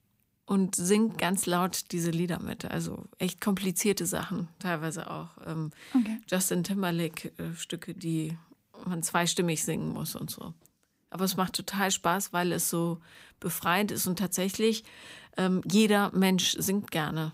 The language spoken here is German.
und singt ganz laut diese Lieder mit. Also echt komplizierte Sachen, teilweise auch. Ähm, okay. Justin Timberlake-Stücke, die man zweistimmig singen muss und so. Aber es macht total Spaß, weil es so befreiend ist. Und tatsächlich, ähm, jeder Mensch singt gerne